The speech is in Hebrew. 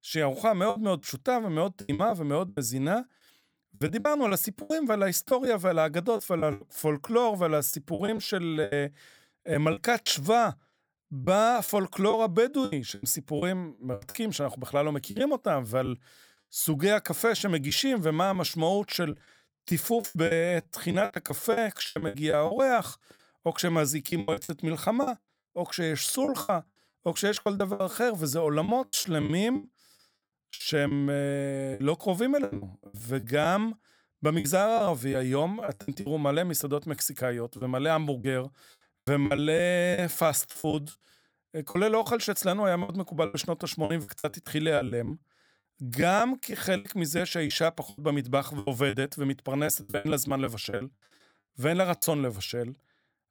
שהיא ארוחה מאוד מאוד פשוטה ומאוד טעימה ומאוד מזינה, ודיברנו על הסיפורים ועל ההיסטוריה ועל האגדות ועל הפולקלור ועל הסיפורים של מלכת שבא בפולקלור הבדואי, שהם סיפורים מרתקים שאנחנו בכלל לא מכירים אותם, ועל סוגי הקפה שמגישים ומה המשמעות של... טיפוף בתחינת הקפה כשמגיע האורח, או כשמזעיקים מועצת מלחמה, או כשיש סולחה, או כשיש כל דבר אחר, וזה עולמות שלמים שהם לא קרובים אלינו. וגם במגזר הערבי היום, אתם תראו מלא מסעדות מקסיקאיות, ומלא המבורגר, ומלא פאסט פוד, כולל אוכל שאצלנו היה מאוד מקובל בשנות ה-80 וקצת התחיל להיעלם. גם כחלק מזה שהאישה פחות במטבח ועובדת ומתפרנסת ואין לה זמן לבשל ואין לה רצון לבשל,